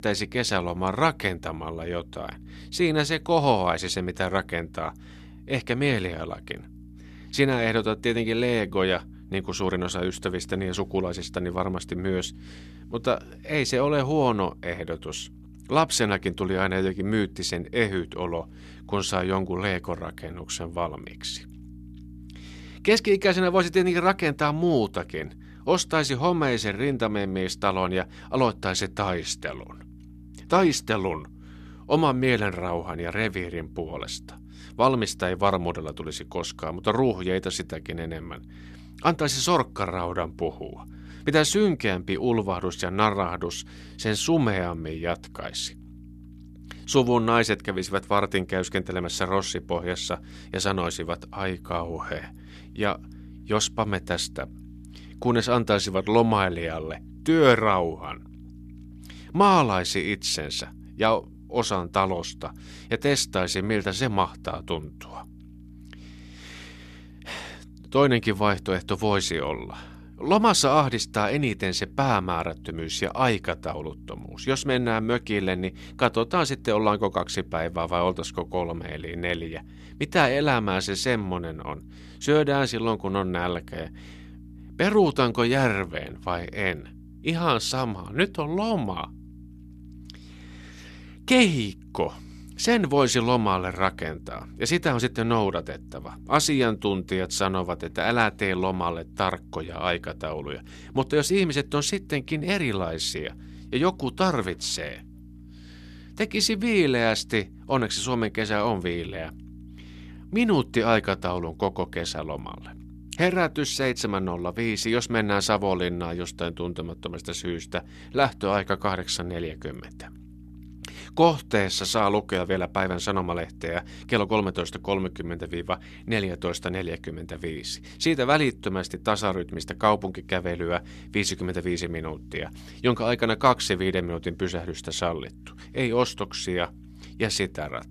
kesälomaan rakentamalla jotain, siinä se kohoaisi se, mitä rakentaa, ehkä mielialakin. Sinä ehdotat tietenkin legoja, niin kuin suurin osa ystävistäni ja sukulaisistani varmasti myös, mutta ei se ole huono ehdotus. Lapsenakin tuli aina jotenkin myyttisen ehytolo, kun saa jonkun leikon rakennuksen valmiiksi. Keski-ikäisenä voisi tietenkin rakentaa muutakin. Ostaisi homeisen rintamemmiistalon ja aloittaisi taistelun. Taistelun oman mielenrauhan ja reviirin puolesta. Valmista ei varmuudella tulisi koskaan, mutta ruuhjeita sitäkin enemmän. Antaisi sorkkaraudan puhua. Mitä synkeämpi ulvahdus ja narahdus sen sumeammin jatkaisi. Suvun naiset kävisivät vartin käyskentelemässä rossipohjassa ja sanoisivat, ai kauhe, ja jospa me tästä, kunnes antaisivat lomailijalle työrauhan. Maalaisi itsensä ja osan talosta ja testaisi, miltä se mahtaa tuntua. Toinenkin vaihtoehto voisi olla, Lomassa ahdistaa eniten se päämäärättömyys ja aikatauluttomuus. Jos mennään mökille, niin katsotaan sitten ollaanko kaksi päivää vai oltaisiko kolme eli neljä. Mitä elämää se semmonen on? Syödään silloin kun on nälkä. Peruutanko järveen vai en? Ihan sama. Nyt on loma. Kehikko, sen voisi lomalle rakentaa ja sitä on sitten noudatettava. Asiantuntijat sanovat, että älä tee lomalle tarkkoja aikatauluja, mutta jos ihmiset on sittenkin erilaisia ja joku tarvitsee, tekisi viileästi, onneksi Suomen kesä on viileä, minuutti aikataulun koko kesälomalle. Herätys 7.05, jos mennään Savolinnaan jostain tuntemattomasta syystä, lähtöaika 8.40 kohteessa saa lukea vielä päivän sanomalehteä kello 13.30-14.45. Siitä välittömästi tasarytmistä kaupunkikävelyä 55 minuuttia, jonka aikana kaksi viiden minuutin pysähdystä sallittu. Ei ostoksia ja sitä